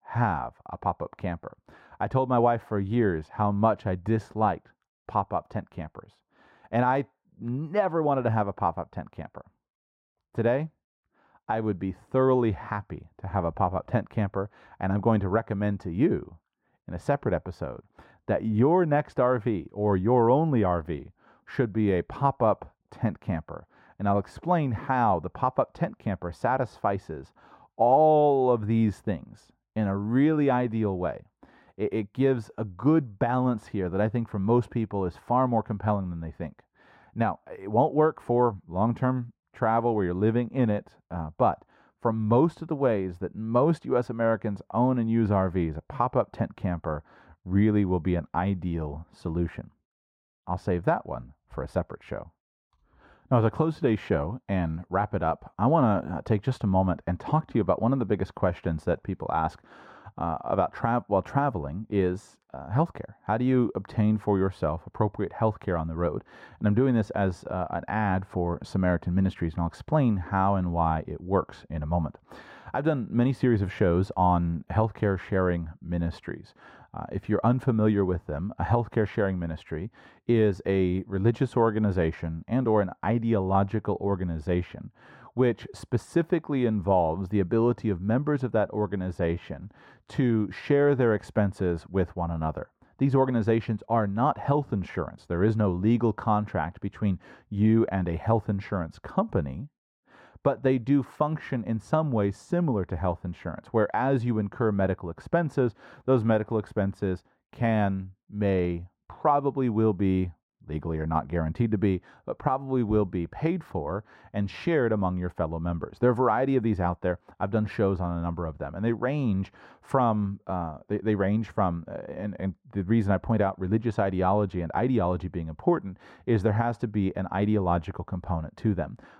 have a pop up camper. I told my wife for years how much I disliked pop up tent campers. And I never wanted to have a pop up tent camper. Today, I would be thoroughly happy to have a pop up tent camper. And I'm going to recommend to you. In a separate episode, that your next RV or your only RV should be a pop up tent camper. And I'll explain how the pop up tent camper satisfies all of these things in a really ideal way. It, it gives a good balance here that I think for most people is far more compelling than they think. Now, it won't work for long term. Travel where you're living in it. Uh, but for most of the ways that most US Americans own and use RVs, a pop up tent camper really will be an ideal solution. I'll save that one for a separate show. Now, as I close today's show and wrap it up, I want to take just a moment and talk to you about one of the biggest questions that people ask uh, about tra- while traveling: is uh, healthcare. How do you obtain for yourself appropriate healthcare on the road? And I'm doing this as uh, an ad for Samaritan Ministries, and I'll explain how and why it works in a moment. I've done many series of shows on healthcare sharing ministries. Uh, if you're unfamiliar with them, a healthcare sharing ministry is a religious organization and/or an ideological organization, which specifically involves the ability of members of that organization to share their expenses with one another. These organizations are not health insurance. There is no legal contract between you and a health insurance company, but they do function in some ways similar to health insurance, whereas you incur medical expenses, those medical expenses can, may, probably will be Legally or not guaranteed to be, but probably will be paid for and shared among your fellow members. There are a variety of these out there. I've done shows on a number of them, and they range from uh, they, they range from and and the reason I point out religious ideology and ideology being important is there has to be an ideological component to them.